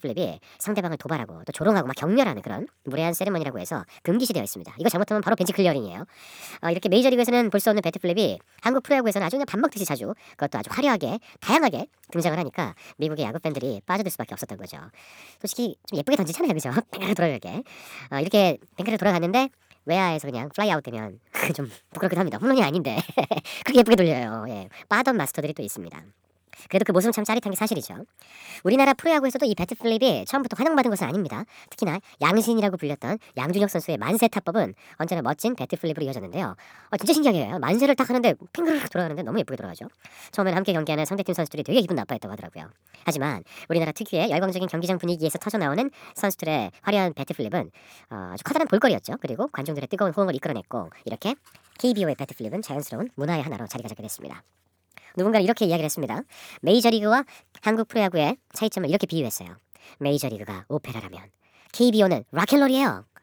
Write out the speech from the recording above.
상대방을 도발하고 또 조롱하고 막 격렬하는 그런 무례한 세레머니라고 해서 금기시 되어 있습니다. 이거 잘못하면 바로 벤치 클리어링이에요. 어, 이렇게 메이저리그에서는 볼수 없는 배트플립이 한국 프로야구에서는 아주 그냥 밥 먹듯이 자주 그것도 아주 화려하게 다양하게 등장을 하니까 미국의 야구팬들이 빠져들 수밖에 없었던 거죠. 솔직히 좀 예쁘게 던지잖아요. 그죠? 뱅크를 돌아갈게 어, 이렇게 뱅크를 돌아갔는데 외야에서 그냥 플라이 아웃 되면 좀 부끄럽기도 합니다. 홈런이 아닌데 그렇게 예쁘게 돌려요. 예, 빠던 마스터들이 또 있습니다. 그래도 그 모습은 참 짜릿한 게 사실이죠. 우리나라 프로야구에서도 이 배트플립이 처음부터 환영받은 것은 아닙니다. 특히나 양신이라고 불렸던 양준혁 선수의 만세 타법은 언제나 멋진 배트플립으로 이어졌는데요. 아, 진짜 신기하게 해요. 만세를 딱 하는데 핑그르르 돌아가는데 너무 예쁘게 돌아가죠. 처음에는 함께 경기하는 상대팀 선수들이 되게 기분 나빠했다고 하더라고요. 하지만 우리나라 특유의 열광적인 경기장 분위기에서 터져나오는 선수들의 화려한 배트플립은 아주 커다란 볼거리였죠. 그리고 관중들의 뜨거운 호응을 이끌어냈고 이렇게 KBO의 배트플립은 자연스러운 문화의 하나로 자리가 잡게 됐습니다. 누군가는 이렇게 이야기를 했습니다. 메이저리그와 한국 프로야구의 차이점을 이렇게 비유했어요. 메이저리그가 오페라라면 KBO는 라켓롤이에요.